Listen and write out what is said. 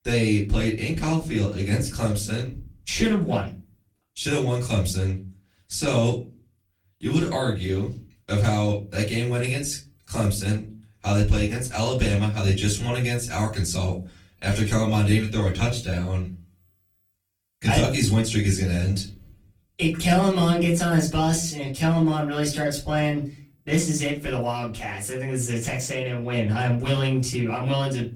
they played in Kyle against Clemson. Should have won. Should have won Clemson. So you would argue of how that game went against. Clemson, how they play against Alabama, how they just won against Arkansas after Calumon didn't even throw a touchdown. Kentucky's I, win streak is going to end. If Kalen gets on his bus and if Mon really starts playing, this is it for the Wildcats. I think this is a Texas a and win. I am willing to I'm willing to